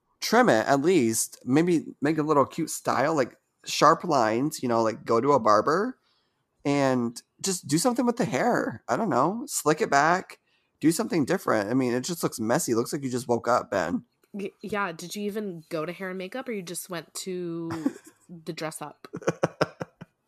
trim it at least, maybe make a little cute style, like sharp lines, you know, like go to a barber and just do something with the hair. I don't know. Slick it back, do something different. I mean, it just looks messy. It looks like you just woke up, Ben. Yeah. Did you even go to hair and makeup or you just went to the dress up?